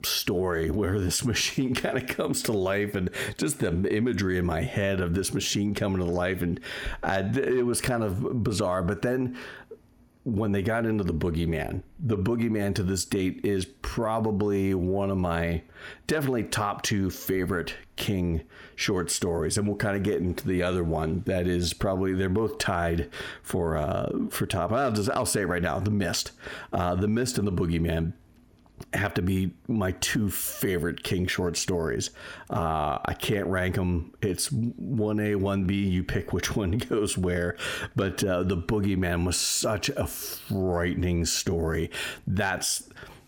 story where this machine kind of comes to life and just the imagery in my head of this machine coming to life and I, it was kind of bizarre but then when they got into the boogeyman the boogeyman to this date is probably one of my definitely top 2 favorite king short stories and we'll kind of get into the other one that is probably they're both tied for uh, for top I'll just, I'll say it right now the mist uh, the mist and the boogeyman Have to be my two favorite King short stories. Uh, I can't rank them. It's one A, one B. You pick which one goes where. But uh, the Boogeyman was such a frightening story. That's